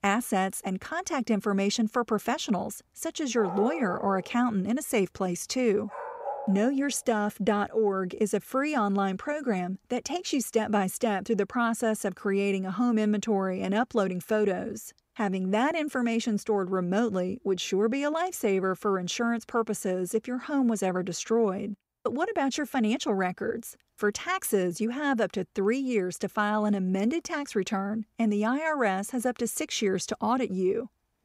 assets, and contact information for professionals such as your lawyer or accountant in a safe place, too. KnowYourStuff.org is a free online program that takes you step by step through the process of creating a home inventory and uploading photos. Having that information stored remotely would sure be a lifesaver for insurance purposes if your home was ever destroyed. But what about your financial records? For taxes, you have up to three years to file an amended tax return, and the IRS has up to six years to audit you.